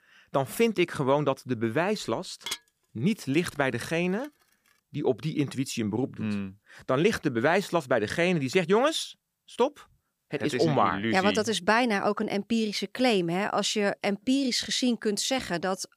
dan vind ik gewoon dat de bewijslast niet ligt bij degene die op die intuïtie een beroep doet. Hmm. Dan ligt de bewijslast bij degene die zegt: jongens, stop. Het, Het is, is om Ja, want dat is bijna ook een empirische claim. Hè? Als je empirisch gezien kunt zeggen dat